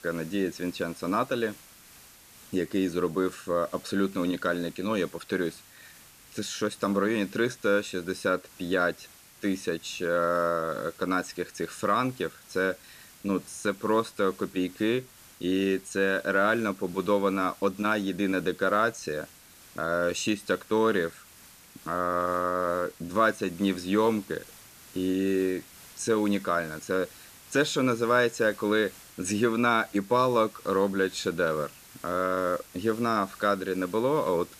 надієць Вінченцо Наталі. Який зробив абсолютно унікальне кіно, я повторюсь. Це щось там в районі 365 тисяч канадських цих франків. Це, ну, це просто копійки і це реально побудована одна єдина декорація, Шість акторів, 20 днів зйомки, і це унікально. Це, Це що називається коли. З гівна і палок роблять шедевр. Е, гівна в кадрі не було, а от